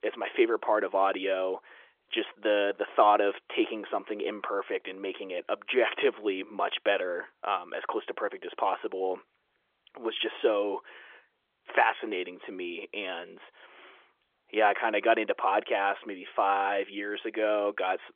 It's my favorite part of audio. Just the the thought of taking something imperfect and making it objectively much better, um, as close to perfect as possible, was just so fascinating to me. And yeah, I kind of got into podcasts maybe five years ago. Got